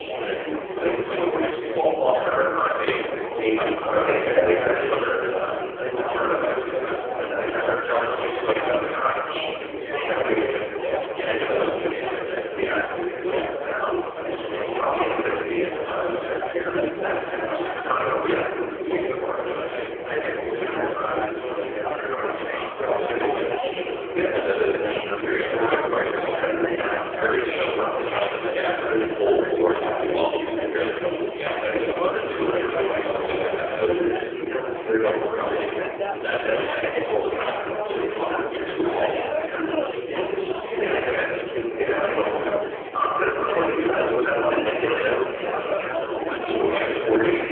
injecting it so they can like fight the superheroes. Well, well, if you remember in the comic they they like i would say the at least at least butcher is uh he's a lot more of like a sympathetic character in the show or something like mm-hmm. because in the comic he injects Huey against his will Yeah, he's kind of like a piece manipulates of shit. him and yeah yeah um so i'll be interested to see if uh that kind of stuff will happen now because also yeah they have the v24 in the show which Gets them also to where they were at the start of the, the mm-hmm. comic with the superpowers. Um, They're also introducing like the teen. Yeah, so the the the teen superheroes are are starting to become a presence in the comics or, or in the show. Right. In, in the, the comics, show, yeah. it's like yeah, there's like this whole lore and backstory of all these different superheroes and like yeah, like you said, I think we've talked about this maybe when we first started talking about the boys on like an episode, almost like a year ago, probably. That that like yeah in, in the world of the comics there's like literally hundreds of superheroes like all over the place. Mm-hmm. Yeah, yeah. Even in it's either it might be book two. Um, th- so the book that you read was that the one that ended with them like going to Russia. I think the Russia and... story.